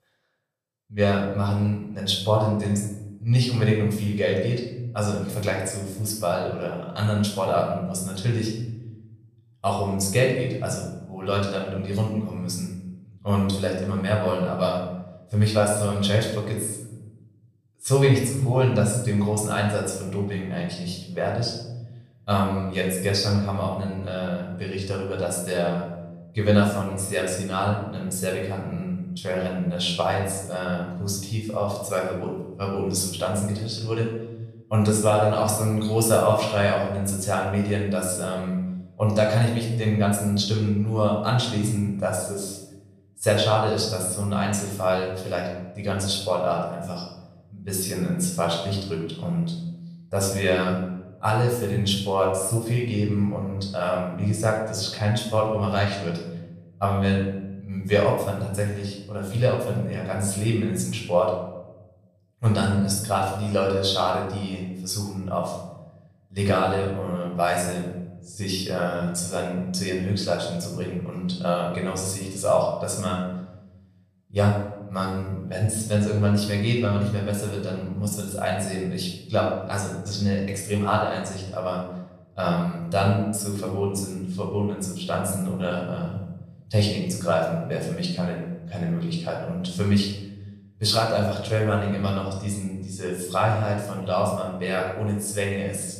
wir machen einen Sport, in dem nicht unbedingt um viel Geld geht, also im Vergleich zu Fußball oder anderen Sportarten, wo es natürlich auch ums Geld geht, also wo Leute damit um die Runden kommen müssen und vielleicht immer mehr wollen. Aber für mich war es so im Challenge jetzt so wenig zu holen, dass den großen Einsatz von Doping eigentlich nicht wert ist. Ähm, jetzt, gestern kam auch ein äh, Bericht darüber, dass der Gewinner von Sierra Sinal, einem sehr bekannten Trailrennen in der Schweiz, äh, positiv auf zwei verbotene Substanzen getestet wurde. Und das war dann auch so ein großer Aufschrei auch in den sozialen Medien, dass ähm, und da kann ich mich den ganzen Stimmen nur anschließen, dass es sehr schade ist, dass so ein Einzelfall vielleicht die ganze Sportart einfach ein bisschen ins falsche Licht rückt und dass wir alle für den Sport so viel geben und ähm, wie gesagt, das ist kein Sport, wo man reich wird. Aber wir, wir opfern tatsächlich oder viele opfern ihr ganzes Leben in diesem Sport. Und dann ist gerade für die Leute schade, die versuchen auf legale äh, Weise sich äh, zu seinen, zu ihren Höchstleistungen zu bringen. Und äh, genauso sehe ich das auch, dass man ja man, wenn es irgendwann nicht mehr geht, weil man nicht mehr besser wird, dann muss man das einsehen. Ich glaube, also das ist eine extrem harte Einsicht, aber ähm, dann zu verboten sind, verbundenen Substanzen oder äh, Techniken zu greifen, wäre für mich keine, keine Möglichkeit. Und für mich beschreibt einfach Trailrunning immer noch diesen, diese Freiheit von Laufen am Berg, ohne Zwänge. Es,